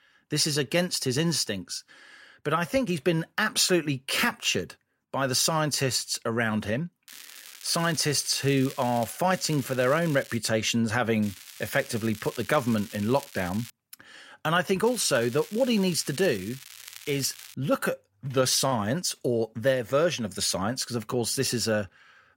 This is against his instincts. But I think he's been absolutely captured by the scientists around him. Scientists who are fighting for their own reputations, having effectively put the government in lockdown. And I think also that what he needs to do is look at the science or their version of the science, because, of course, this is a